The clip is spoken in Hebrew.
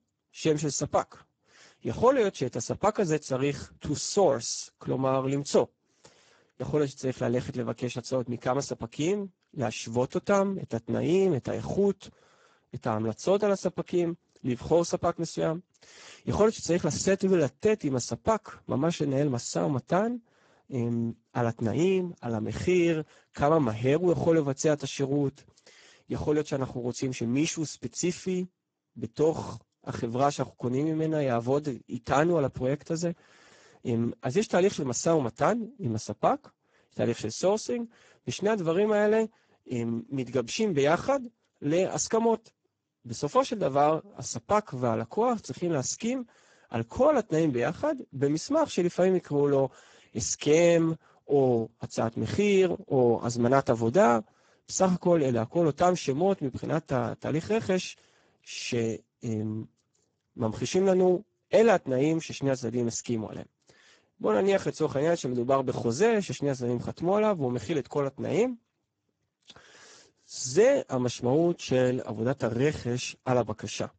שם של ספק. יכול להיות שאת הספק הזה צריך to source, כלומר למצוא. יכול להיות שצריך ללכת לבקש הצעות מכמה ספקים, להשוות אותם, את התנאים, את האיכות, את ההמלצות על הספקים, לבחור ספק מסוים. יכול להיות שצריך לשאת ולתת עם הספק ממש לנהל משא ומתן על התנאים, על המחיר, כמה מהר הוא יכול לבצע את השירות. יכול להיות שאנחנו רוצים שמישהו ספציפי בתוך החברה שאנחנו קונים ממנה יעבוד איתנו על הפרויקט הזה. אז יש תהליך של משא ומתן עם הספק. תהליך של סורסינג, ושני הדברים האלה הם מתגבשים ביחד להסכמות. בסופו של דבר, הספק והלקוח צריכים להסכים על כל התנאים ביחד במסמך שלפעמים יקראו לו הסכם, או הצעת מחיר, או הזמנת עבודה. בסך הכל אלה הכל אותם שמות מבחינת התהליך רכש שממחישים לנו אלה התנאים ששני הצדדים הסכימו עליהם. בואו נניח לצורך העניין שמדובר בחוזה ששני הצדדים חתמו עליו והוא מכיל את כל התנאים. זה המשמעות של עבודת הרכש על הבקשה.